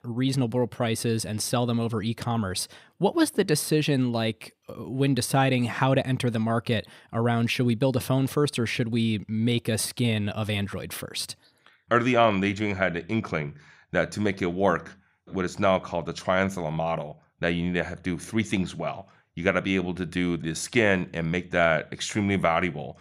reasonable prices and sell them over e-commerce. What was the decision like when deciding how to enter the market around should we build a phone first or should we make a skin of Android first? Early on they had the inkling that to make it work, what is now called the triangular model, that you need to have to do three things well. You gotta be able to do the skin and make that extremely valuable